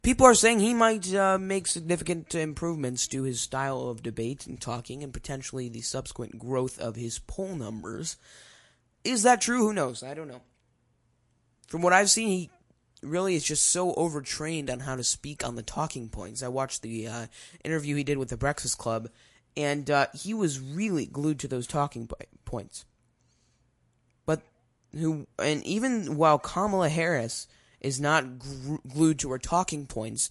people are saying he might uh, make significant improvements to his style of debate and talking and potentially the subsequent growth of his poll numbers is that true who knows i don't know from what i've seen he really is just so overtrained on how to speak on the talking points i watched the uh, interview he did with the breakfast club and uh, he was really glued to those talking points who and even while kamala harris is not gr- glued to her talking points